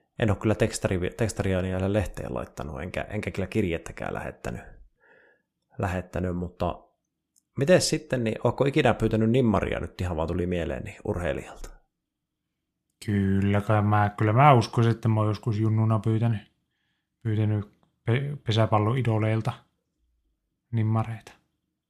en ole kyllä tekstaria tekstari lehteen laittanut, enkä, enkä, kyllä kirjettäkään lähettänyt, lähettänyt mutta miten sitten, niin ikinä pyytänyt nimmaria nyt ihan vaan tuli mieleen niin urheilijalta? Kyllä, mä, kyllä mä uskon, että mä oon joskus junnuna pyytänyt, pyytänyt pesäpallon idoleilta nimmareita.